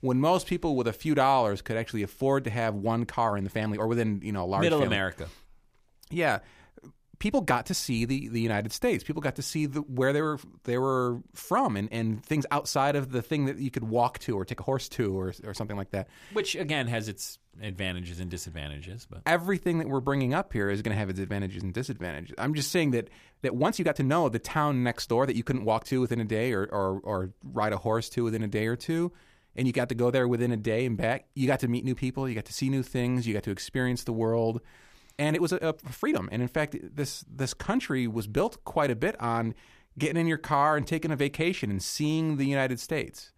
when most people with a few dollars could actually afford to have one car in the family or within you know, a large Middle family america yeah People got to see the, the United States. people got to see the, where they were they were from and, and things outside of the thing that you could walk to or take a horse to or, or something like that, which again has its advantages and disadvantages, but everything that we 're bringing up here is going to have its advantages and disadvantages i 'm just saying that that once you got to know the town next door that you couldn 't walk to within a day or, or, or ride a horse to within a day or two, and you got to go there within a day and back you got to meet new people you got to see new things you got to experience the world. And it was a, a freedom, and in fact, this, this country was built quite a bit on getting in your car and taking a vacation and seeing the United States